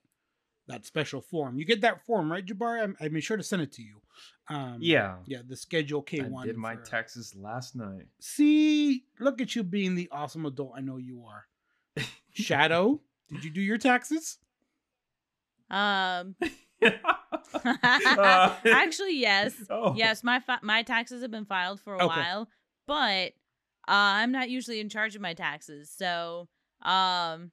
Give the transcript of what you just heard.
that special form. You get that form, right, Jabari? I made sure to send it to you. Um, yeah. Yeah, the schedule k one I did my for... taxes last night. See, look at you being the awesome adult I know you are. Shadow, did you do your taxes? Um, actually, yes, oh. yes. My fi- my taxes have been filed for a okay. while, but uh, I'm not usually in charge of my taxes, so um,